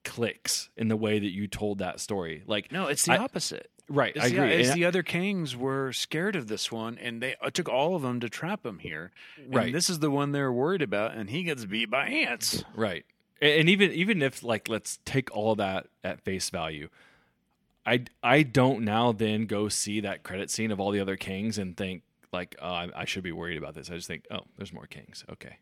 Clicks in the way that you told that story. Like, no, it's the I, opposite. Right. As I The, agree. As the I, other kings were scared of this one and they I took all of them to trap him here. And right. This is the one they're worried about and he gets beat by ants. Right. And, and even even if, like, let's take all that at face value, I, I don't now then go see that credit scene of all the other kings and think, like, oh, I, I should be worried about this. I just think, oh, there's more kings. Okay.